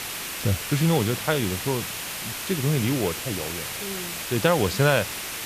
，对，就是因为我觉得他有的时候这个东西离我太遥远了，嗯，对。但是我现在。